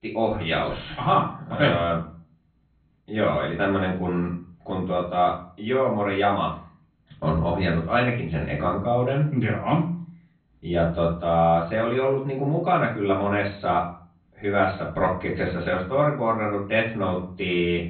Aha, okay. äh, joo, eli tämmöinen kun, kun tuota, Joo Mori Jama on ohjannut ainakin sen ekan kauden. Joo. Ja. ja tota, se oli ollut niinku mukana kyllä monessa hyvässä prokkeksessa. Se on storyboardannut Death